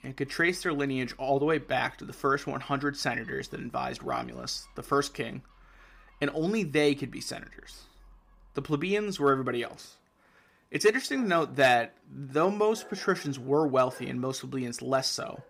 and could trace their lineage all the way back to the first 100 senators that advised Romulus, the first king, and only they could be senators. The plebeians were everybody else. It's interesting to note that though most patricians were wealthy and most plebeians less so,